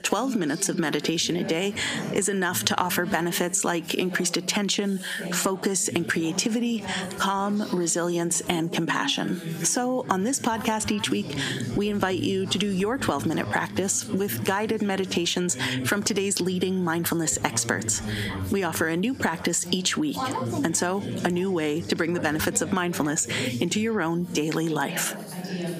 12 minutes of meditation a day is enough to offer benefits like increased attention focus and creativity calm resilience and compassion so, on this podcast each week, we invite you to do your 12 minute practice with guided meditations from today's leading mindfulness experts. We offer a new practice each week, and so a new way to bring the benefits of mindfulness into your own daily life.